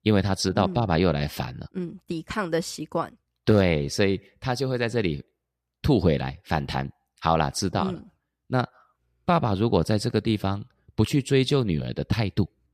因为他知道爸爸又来烦了嗯，嗯，抵抗的习惯，对，所以他就会在这里吐回来反弹。好了，知道了、嗯。那爸爸如果在这个地方不去追究女儿的态度